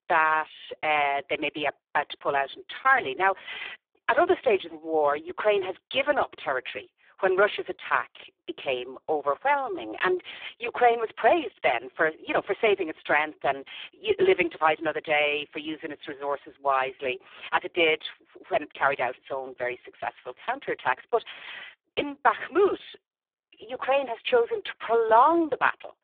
that uh, they may be about to pull out entirely. now, at other stages of the war, ukraine has given up territory. When Russia's attack became overwhelming. And Ukraine was praised then for, you know, for saving its strength and y- living to fight another day, for using its resources wisely, as it did when it carried out its own very successful counterattacks. But in Bakhmut, Ukraine has chosen to prolong the battle